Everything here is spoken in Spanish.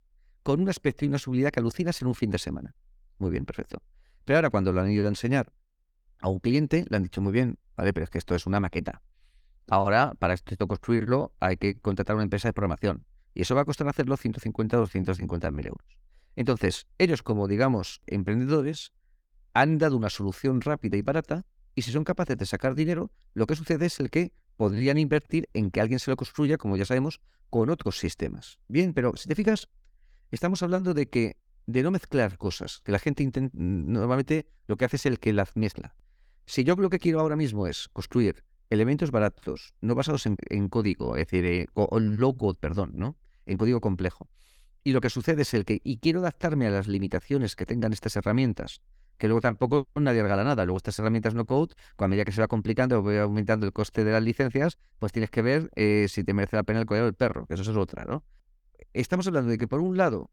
con una aspecto y una subida que alucinas en un fin de semana. Muy bien, perfecto. Pero ahora cuando lo han ido a enseñar a un cliente, le han dicho muy bien, vale, pero es que esto es una maqueta. Ahora, para esto construirlo, hay que contratar una empresa de programación. Y eso va a costar hacerlo 150, 250 mil euros. Entonces, ellos, como digamos, emprendedores, han dado una solución rápida y barata, y si son capaces de sacar dinero, lo que sucede es el que podrían invertir en que alguien se lo construya, como ya sabemos, con otros sistemas. Bien, pero si te fijas... Estamos hablando de que de no mezclar cosas, que la gente intenta, normalmente lo que hace es el que las mezcla. Si yo lo que quiero ahora mismo es construir elementos baratos, no basados en, en código, es decir, eh, o, o low code, perdón, no, en código complejo. Y lo que sucede es el que y quiero adaptarme a las limitaciones que tengan estas herramientas, que luego tampoco nadie la nada. Luego estas herramientas no code, cuando ya que se va complicando o va aumentando el coste de las licencias, pues tienes que ver eh, si te merece la pena el collar del perro, que eso, eso es otra, ¿no? Estamos hablando de que, por un lado,